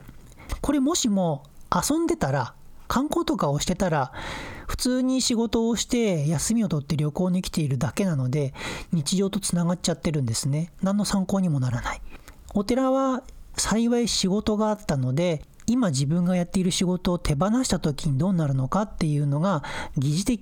これもしも遊んでたら観光とかをしてたら普通に仕事をして休みを取って旅行に来ているだけなので日常とつながっちゃってるんですね。何の参考にもならない。お寺は幸い仕事があったので。今自分がやっている仕事を手放した時にどうなるのかっていうのが疑似的